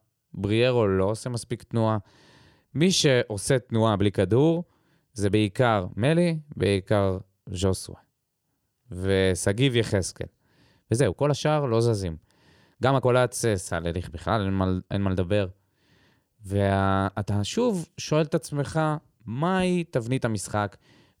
בריארו לא עושה מספיק תנועה. מי שעושה תנועה בלי כדור, זה בעיקר מלי, בעיקר ז'וסווא. ושגיב יחזקאל. וזהו, כל השאר לא זזים. גם הקולאציה, סליליך בכלל, אין מה מל, לדבר. ואתה שוב שואל את עצמך, מהי תבנית המשחק?